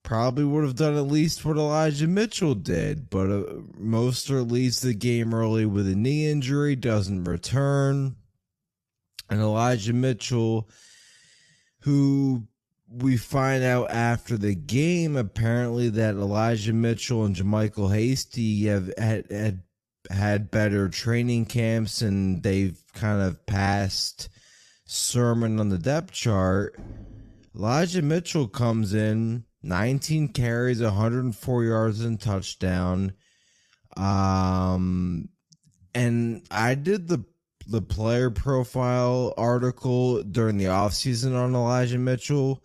probably would have done at least what Elijah Mitchell did but uh, Moster leaves the game early with a knee injury doesn't return and Elijah Mitchell who we find out after the game apparently that Elijah Mitchell and Michael Hasty have had, had better training camps and they've kind of passed Sermon on the depth chart Elijah Mitchell comes in 19 carries, 104 yards and touchdown. Um, and I did the the player profile article during the offseason on Elijah Mitchell.